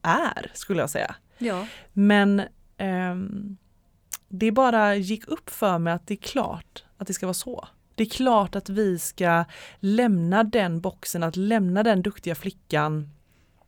är skulle jag säga. Ja. Men um, det bara gick upp för mig att det är klart att det ska vara så. Det är klart att vi ska lämna den boxen, att lämna den duktiga flickan